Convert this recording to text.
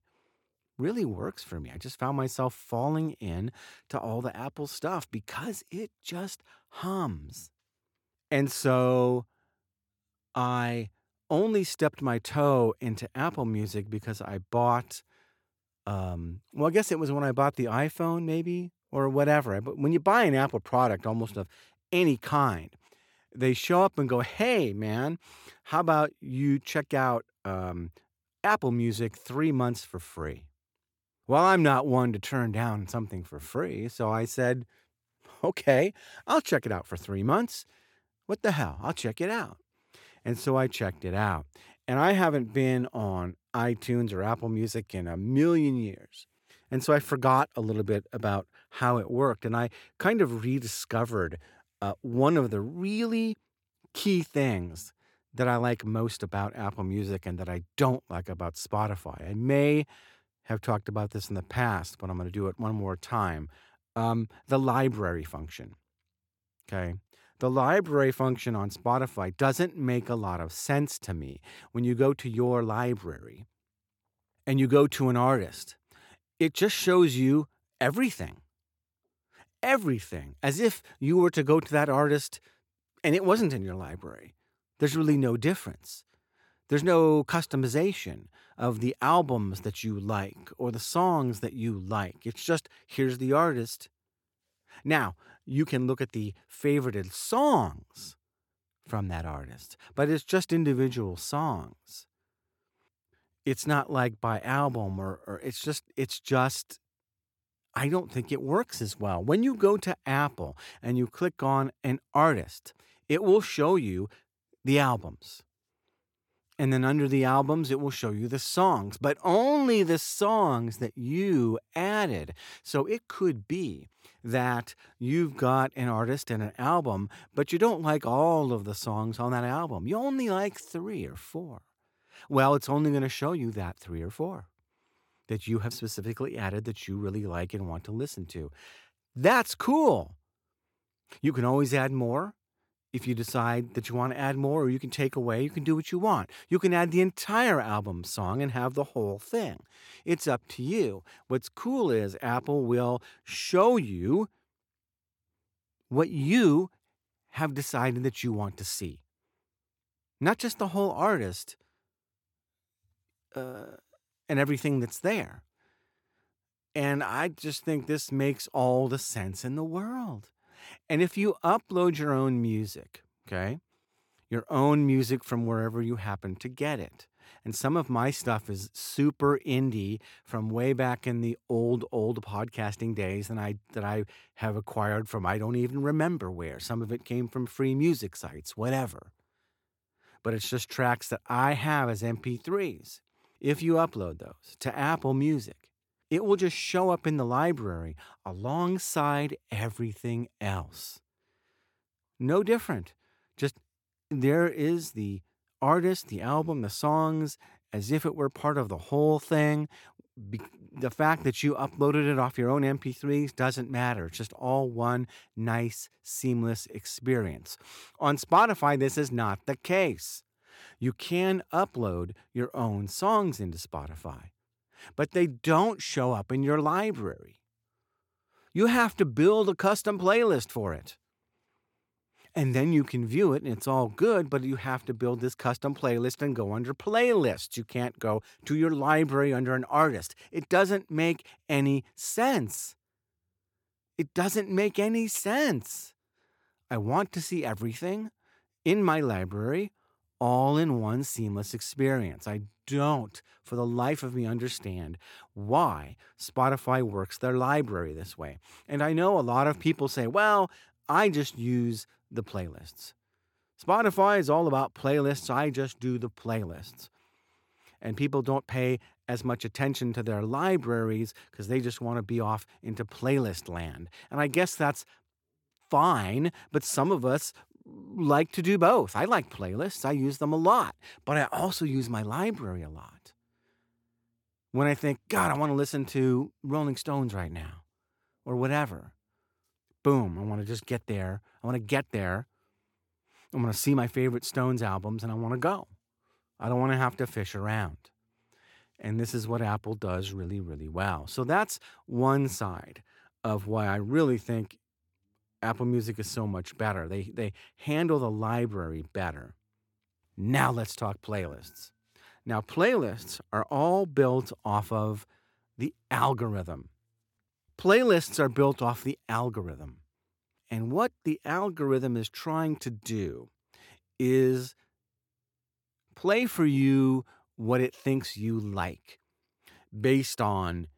Really works for me. I just found myself falling in to all the Apple stuff because it just hums. And so I only stepped my toe into Apple Music because I bought, um, well, I guess it was when I bought the iPhone maybe or whatever. But when you buy an Apple product almost of any kind, they show up and go, hey, man, how about you check out um, Apple Music three months for free? Well, I'm not one to turn down something for free. So I said, okay, I'll check it out for three months. What the hell? I'll check it out. And so I checked it out. And I haven't been on iTunes or Apple Music in a million years. And so I forgot a little bit about how it worked. And I kind of rediscovered uh, one of the really key things that I like most about Apple Music and that I don't like about Spotify. I may. Have talked about this in the past, but I'm going to do it one more time. Um, the library function. Okay. The library function on Spotify doesn't make a lot of sense to me. When you go to your library and you go to an artist, it just shows you everything. Everything. As if you were to go to that artist and it wasn't in your library. There's really no difference. There's no customization of the albums that you like or the songs that you like. It's just, here's the artist. Now, you can look at the favorited songs from that artist, but it's just individual songs. It's not like by album or, or it's just, it's just, I don't think it works as well. When you go to Apple and you click on an artist, it will show you the albums. And then under the albums, it will show you the songs, but only the songs that you added. So it could be that you've got an artist and an album, but you don't like all of the songs on that album. You only like three or four. Well, it's only going to show you that three or four that you have specifically added that you really like and want to listen to. That's cool. You can always add more. If you decide that you want to add more, or you can take away, you can do what you want. You can add the entire album song and have the whole thing. It's up to you. What's cool is Apple will show you what you have decided that you want to see, not just the whole artist uh, and everything that's there. And I just think this makes all the sense in the world and if you upload your own music, okay? Your own music from wherever you happen to get it. And some of my stuff is super indie from way back in the old old podcasting days and I that I have acquired from I don't even remember where. Some of it came from free music sites, whatever. But it's just tracks that I have as MP3s. If you upload those to Apple Music, it will just show up in the library alongside everything else. No different. Just there is the artist, the album, the songs, as if it were part of the whole thing. Be- the fact that you uploaded it off your own MP3s doesn't matter. It's just all one nice, seamless experience. On Spotify, this is not the case. You can upload your own songs into Spotify. But they don't show up in your library. You have to build a custom playlist for it. And then you can view it and it's all good, but you have to build this custom playlist and go under playlists. You can't go to your library under an artist. It doesn't make any sense. It doesn't make any sense. I want to see everything in my library. All in one seamless experience. I don't for the life of me understand why Spotify works their library this way. And I know a lot of people say, well, I just use the playlists. Spotify is all about playlists. So I just do the playlists. And people don't pay as much attention to their libraries because they just want to be off into playlist land. And I guess that's fine, but some of us. Like to do both. I like playlists. I use them a lot, but I also use my library a lot. When I think, God, I want to listen to Rolling Stones right now or whatever, boom, I want to just get there. I want to get there. I want to see my favorite Stones albums and I want to go. I don't want to have to fish around. And this is what Apple does really, really well. So that's one side of why I really think apple music is so much better they, they handle the library better now let's talk playlists now playlists are all built off of the algorithm playlists are built off the algorithm and what the algorithm is trying to do is play for you what it thinks you like based on